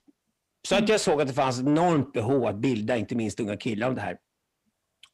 Så mm. att jag såg att det fanns ett enormt behov att bilda, inte minst unga killar, om det här.